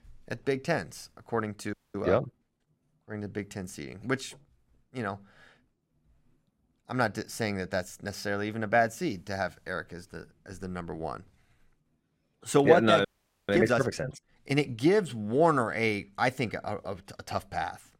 at big Ten's, according to uh, according yeah. the big Ten seeding which you know i'm not saying that that's necessarily even a bad seed to have eric as the as the number one so yeah, what no, that, that gives it makes us perfect sense and it gives warner a i think a, a, a tough path